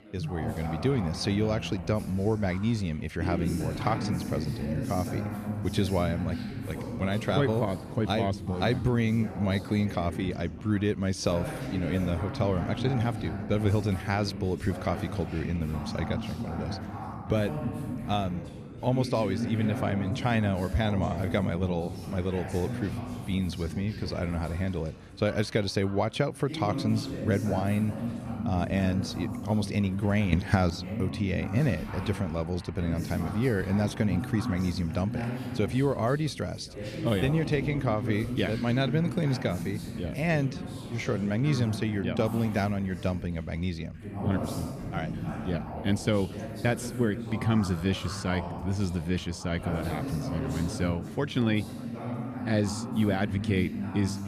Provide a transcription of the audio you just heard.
is where you're mm-hmm. going to be doing this. So you'll actually dump more magnesium if you're having more toxins present in your coffee, which is why I'm like, like when I travel, quite, pos- quite possible. I, yeah. I bring my clean coffee. I brewed it myself. You know, in the hotel room. Actually, I didn't have to. Beverly Hilton has bulletproof coffee, cold brew in the room, so I got to drink one of those. But um, almost always, even if I'm in China or Panama, I've got my little my little bulletproof. Beans with me because I don't know how to handle it. So I just got to say, watch out for toxins. Red wine uh, and it, almost any grain has OTA in it at different levels depending on time of year. And that's going to increase magnesium dumping. So if you were already stressed, oh, yeah. then you're taking coffee. Yeah. It might not have been the cleanest coffee. Yeah. And you're shortened magnesium. So you're yep. doubling down on your dumping of magnesium. 100%. All right. Yeah. And so that's where it becomes a vicious cycle. This is the vicious cycle that happens, you know. And so fortunately, as you advocate, is